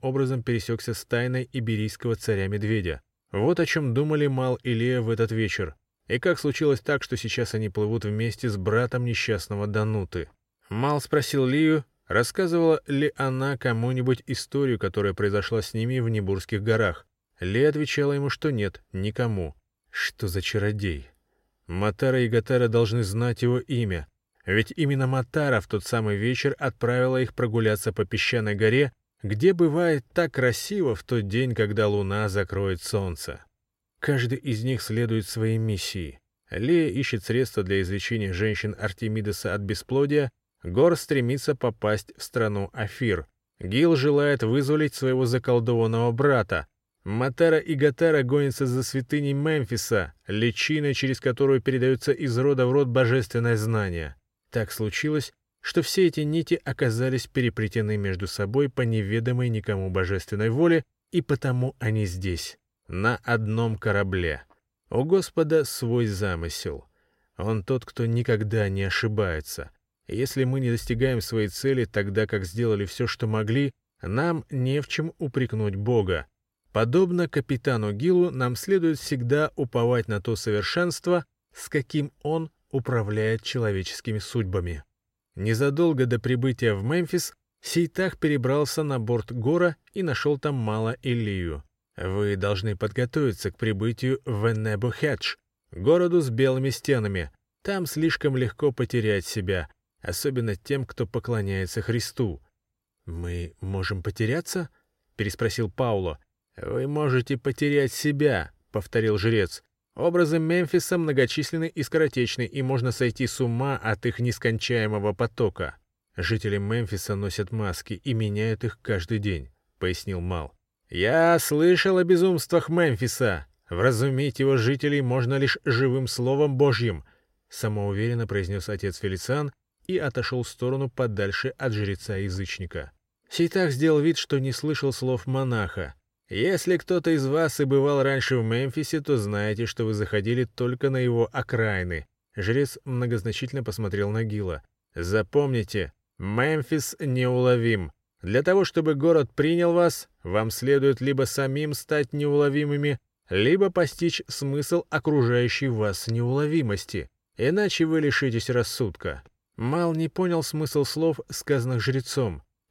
образом пересекся с тайной иберийского царя-медведя? Вот о чем думали Мал и Лея в этот вечер. И как случилось так, что сейчас они плывут вместе с братом несчастного Дануты? Мал спросил Лию, рассказывала ли она кому-нибудь историю, которая произошла с ними в Небурских горах. Лея отвечала ему, что нет, никому. «Что за чародей?» Матара и Гатара должны знать его имя. Ведь именно Матара в тот самый вечер отправила их прогуляться по песчаной горе, где бывает так красиво в тот день, когда луна закроет солнце. Каждый из них следует своей миссии. Лея ищет средства для излечения женщин Артемидеса от бесплодия, Гор стремится попасть в страну Афир. Гил желает вызволить своего заколдованного брата, Матара и Гатара гонятся за святыней Мемфиса, личиной, через которую передается из рода в род божественное знание. Так случилось, что все эти нити оказались переплетены между собой по неведомой никому божественной воле, и потому они здесь, на одном корабле. У Господа свой замысел. Он тот, кто никогда не ошибается. Если мы не достигаем своей цели, тогда как сделали все, что могли, нам не в чем упрекнуть Бога. Подобно капитану Гилу, нам следует всегда уповать на то совершенство, с каким он управляет человеческими судьбами. Незадолго до прибытия в Мемфис Сейтах перебрался на борт гора и нашел там мало Илью. Вы должны подготовиться к прибытию в Эннебу городу с белыми стенами. Там слишком легко потерять себя, особенно тем, кто поклоняется Христу. Мы можем потеряться? переспросил Пауло. «Вы можете потерять себя», — повторил жрец. «Образы Мемфиса многочисленны и скоротечны, и можно сойти с ума от их нескончаемого потока». «Жители Мемфиса носят маски и меняют их каждый день», — пояснил Мал. «Я слышал о безумствах Мемфиса. Вразумить его жителей можно лишь живым словом Божьим», — самоуверенно произнес отец Фелициан и отошел в сторону подальше от жреца-язычника. так сделал вид, что не слышал слов монаха, если кто-то из вас и бывал раньше в Мемфисе, то знаете, что вы заходили только на его окраины. Жрец многозначительно посмотрел на Гила. Запомните, Мемфис неуловим. Для того, чтобы город принял вас, вам следует либо самим стать неуловимыми, либо постичь смысл окружающей вас неуловимости. Иначе вы лишитесь рассудка. Мал не понял смысл слов, сказанных жрецом.